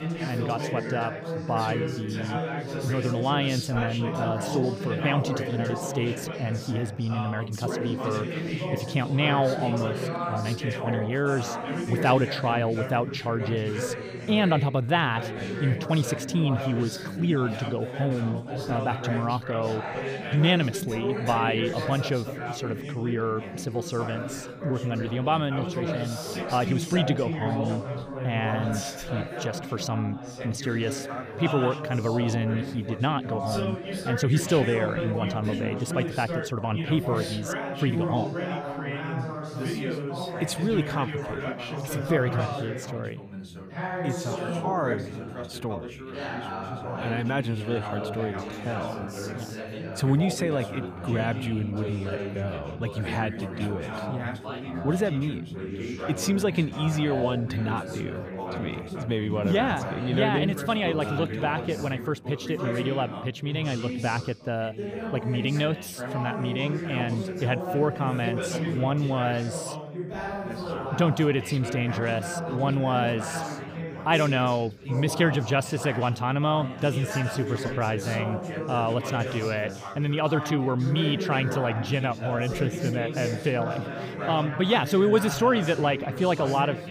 and got swept up by the Northern Alliance and then uh, sold for a bounty to the United States. And he has been in American custody for, if you count now, almost uh, 19, 20 years without a trial, without charges. And on top of that, in 2016, he was cleared to go home uh, back to Morocco. Unanimously by a bunch of sort of career civil servants working under the Obama administration, uh, he was freed to go home. And he just for some mysterious paperwork, kind of a reason, he did not go home. And so he's still there in Guantanamo Bay, despite the fact that sort of on paper he's free to go home. It's really complicated. It's a very complicated story. It's a hard story, and I imagine it's a really hard story to tell. Yeah so when you say like it grabbed you and wouldn't let go like you had to do it yeah what does that mean it seems like an easier one to not do to me is maybe what i'm yeah. asking you Yeah. Know what I mean? and it's funny i like looked back at when i first pitched it in the radio lab pitch meeting i looked back at the like meeting notes from that meeting and it had four comments one was don't do it it seems dangerous one was I don't know, miscarriage of justice at Guantanamo doesn't seem super surprising. Uh, let's not do it. And then the other two were me trying to like gin up more interest in it and failing. Um, but yeah, so it was a story that like I feel like a lot of